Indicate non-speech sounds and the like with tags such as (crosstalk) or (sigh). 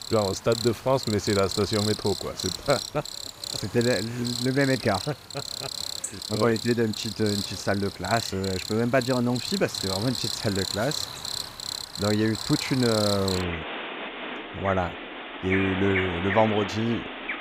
Genre stade de France, mais c'est la station métro, quoi. C'est pas. (laughs) c'était le, le même écart. (laughs) Donc, on va dans une, une petite salle de classe. Je peux même pas dire un amphi, parce que c'était vraiment une petite salle de classe. donc Il y a eu toute une. Voilà. Il y a eu le, le vendredi,